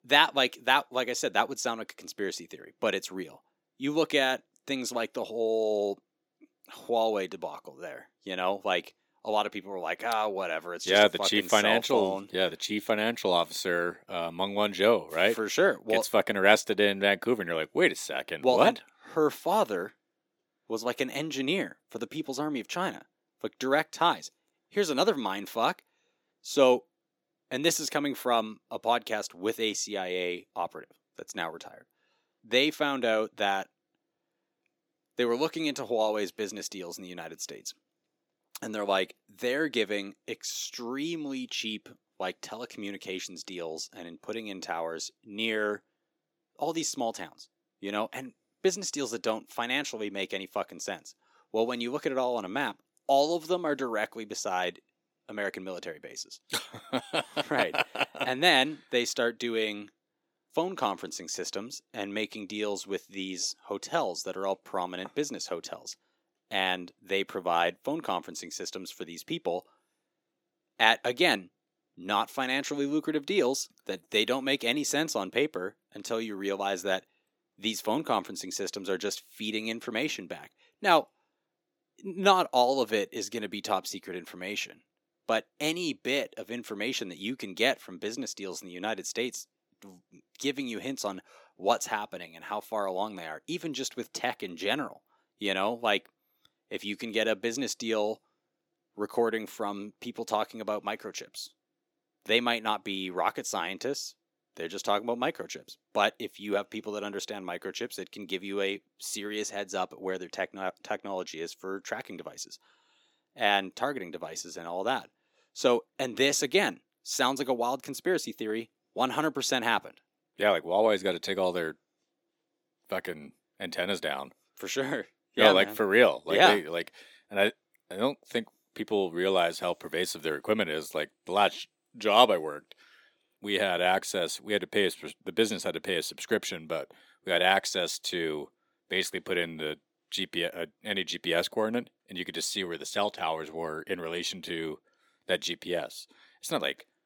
that, like that, like I said, that would sound like a conspiracy theory, but it's real. You look at things like the whole Huawei debacle. There, you know, like a lot of people were like, "Ah, oh, whatever." It's yeah, just yeah, the fucking chief financial, yeah, the chief financial officer uh, Meng Wanzhou, right? For sure. Well, gets fucking arrested in Vancouver, and you're like, "Wait a second, well, what?" And her father was like an engineer for the People's Army of China, like direct ties. Here's another mind fuck. So and this is coming from a podcast with a cia operative that's now retired they found out that they were looking into huawei's business deals in the united states and they're like they're giving extremely cheap like telecommunications deals and in putting in towers near all these small towns you know and business deals that don't financially make any fucking sense well when you look at it all on a map all of them are directly beside American military bases. right. And then they start doing phone conferencing systems and making deals with these hotels that are all prominent business hotels. And they provide phone conferencing systems for these people at, again, not financially lucrative deals that they don't make any sense on paper until you realize that these phone conferencing systems are just feeding information back. Now, not all of it is going to be top secret information. But any bit of information that you can get from business deals in the United States giving you hints on what's happening and how far along they are, even just with tech in general, you know, like if you can get a business deal recording from people talking about microchips, they might not be rocket scientists. They're just talking about microchips. But if you have people that understand microchips, it can give you a serious heads up at where their techn- technology is for tracking devices and targeting devices and all that. So, and this again sounds like a wild conspiracy theory. One hundred percent happened. Yeah, like Huawei's got to take all their fucking antennas down for sure. Yeah, you know, like for real. Like, yeah. They, like, and I, I don't think people realize how pervasive their equipment is. Like the last job I worked, we had access. We had to pay a, the business had to pay a subscription, but we had access to basically put in the GPS uh, any GPS coordinate, and you could just see where the cell towers were in relation to. That GPS. It's not like